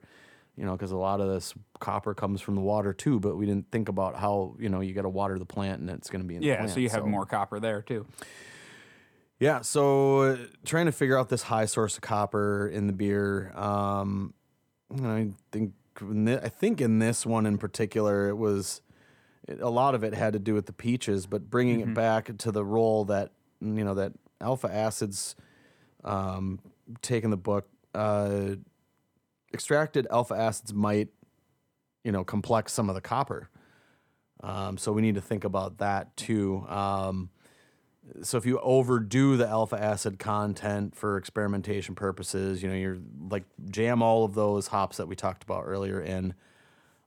you know, because a lot of this copper comes from the water too, but we didn't think about how, you know, you got to water the plant and it's going to be in the water. Yeah, plant. so you have so, more copper there too. Yeah, so uh, trying to figure out this high source of copper in the beer, um, I, think, I think in this one in particular, it was it, a lot of it had to do with the peaches, but bringing mm-hmm. it back to the role that you know, that alpha acids, um, taken the book, uh, extracted alpha acids might, you know, complex some of the copper. Um, so we need to think about that too. Um, so if you overdo the alpha acid content for experimentation purposes, you know, you're like jam all of those hops that we talked about earlier in.